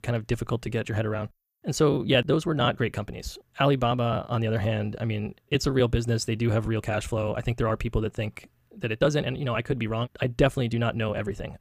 kind of difficult to get your head around. And so, yeah, those were not great companies. Alibaba, on the other hand, I mean, it's a real business. They do have real cash flow. I think there are people that think that it doesn't. And, you know, I could be wrong. I definitely do not know everything.